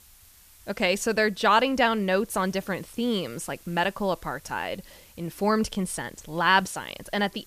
okay so they're jotting down notes on different themes like medical apartheid informed consent lab science and at the